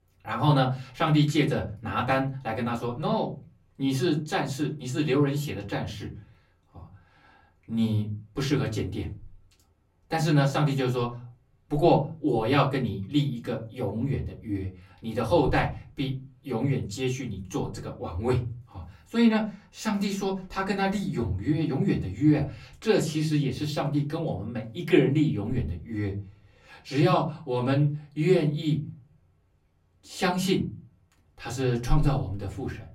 然后呢，上帝借着拿单来跟他说，no。你是战士，你是留人血的战士，啊，你不适合建殿。但是呢，上帝就说：“不过我要跟你立一个永远的约，你的后代必永远接续你做这个王位。”啊，所以呢，上帝说他跟他立永约、永远的约、啊，这其实也是上帝跟我们每一个人立永远的约。只要我们愿意相信他是创造我们的父神